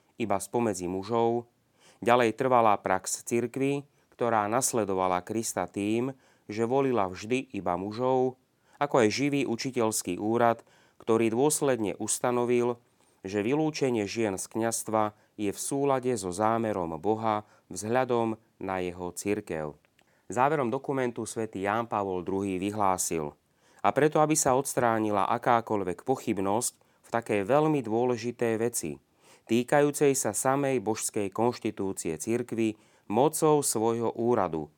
iba spomedzi mužov, ďalej trvalá prax cirkvy, ktorá nasledovala Krista tým, že volila vždy iba mužov, ako aj živý učiteľský úrad, ktorý dôsledne ustanovil, že vylúčenie žien z kniastva je v súlade so zámerom Boha vzhľadom na jeho církev. Záverom dokumentu svätý Ján Pavol II. vyhlásil. A preto, aby sa odstránila akákoľvek pochybnosť v takej veľmi dôležité veci, týkajúcej sa samej božskej konštitúcie církvy, mocou svojho úradu,